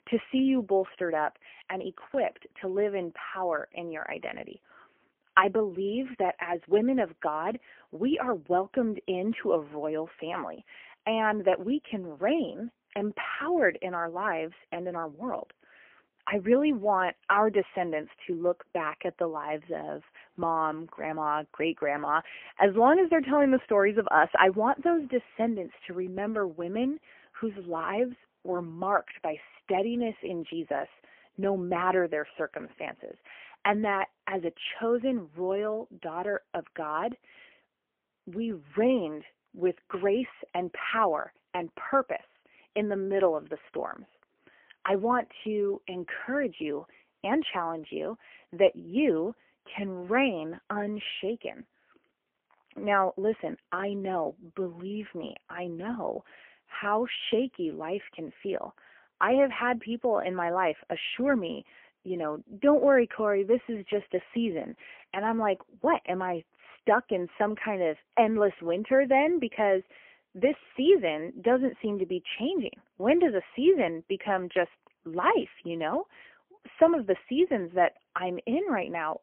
to see you bolstered up and equipped to live in power in your identity. I believe that as women of God, we are welcomed into a royal family and that we can reign. Empowered in our lives and in our world. I really want our descendants to look back at the lives of mom, grandma, great grandma. As long as they're telling the stories of us, I want those descendants to remember women whose lives were marked by steadiness in Jesus, no matter their circumstances. And that as a chosen royal daughter of God, we reigned with grace and power. And purpose in the middle of the storms. I want to encourage you and challenge you that you can reign unshaken. Now, listen, I know, believe me, I know how shaky life can feel. I have had people in my life assure me, you know, don't worry, Corey, this is just a season. And I'm like, what? Am I stuck in some kind of endless winter then? Because this season doesn't seem to be changing. When does a season become just life, you know? Some of the seasons that I'm in right now